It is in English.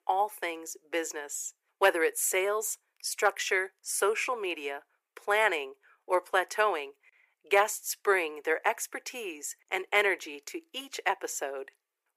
all things business. Whether it's sales, structure, social media, planning, or plateauing, guests bring their expertise and energy to each episode.